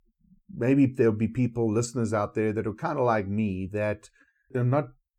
maybe there'll be people, listeners out there that are kind of like me that are not